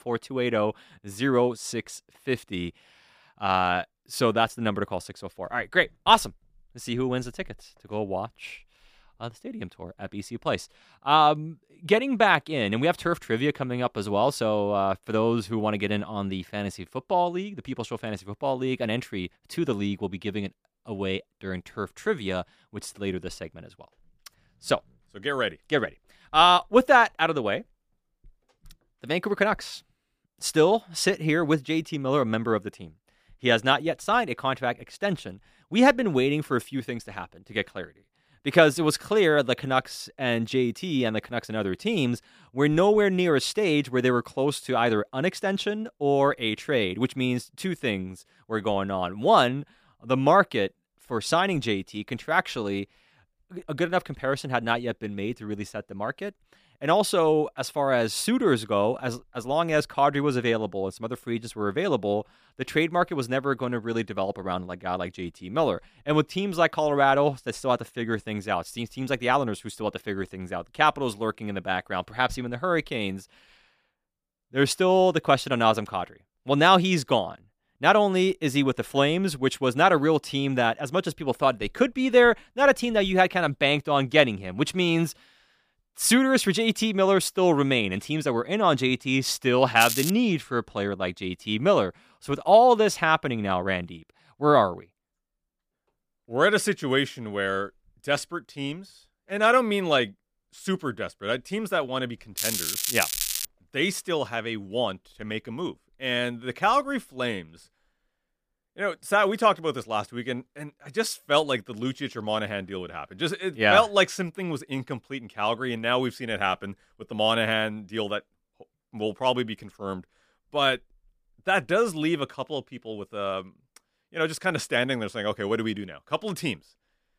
uh, so that's the number to call 604 all right great awesome let's see who wins the tickets to go watch uh, the stadium tour at BC Place. Um, getting back in, and we have turf trivia coming up as well. So uh, for those who want to get in on the fantasy football league, the People's Show Fantasy Football League, an entry to the league will be giving it away during turf trivia, which is later this segment as well. So, so get ready, get ready. Uh, with that out of the way, the Vancouver Canucks still sit here with JT Miller, a member of the team. He has not yet signed a contract extension. We have been waiting for a few things to happen to get clarity. Because it was clear the Canucks and JT and the Canucks and other teams were nowhere near a stage where they were close to either an extension or a trade, which means two things were going on. One, the market for signing JT contractually a good enough comparison had not yet been made to really set the market. And also as far as suitors go, as as long as Kadri was available and some other free agents were available, the trade market was never going to really develop around like a guy like JT Miller. And with teams like Colorado that still have to figure things out. Teams teams like the Islanders who still have to figure things out. The Capitals lurking in the background, perhaps even the Hurricanes. There's still the question on Nazim Kadri. Well, now he's gone. Not only is he with the Flames, which was not a real team that, as much as people thought they could be there, not a team that you had kind of banked on getting him, which means suitors for J.T. Miller still remain, and teams that were in on JT still have the need for a player like J.T. Miller. So with all this happening now, Randeep, where are we? We're at a situation where desperate teams and I don't mean like super desperate, teams that want to be contenders, yeah, they still have a want to make a move and the calgary flames you know we talked about this last week and, and i just felt like the luchich or monahan deal would happen just it yeah. felt like something was incomplete in calgary and now we've seen it happen with the monahan deal that will probably be confirmed but that does leave a couple of people with um, you know just kind of standing there saying okay what do we do now? a couple of teams